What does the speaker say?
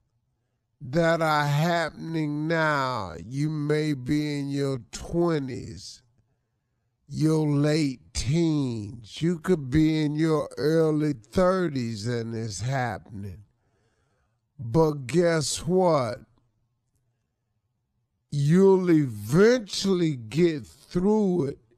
that are happening now. You may be in your 20s, your late teens. You could be in your early 30s and it's happening. But guess what? You'll eventually get through it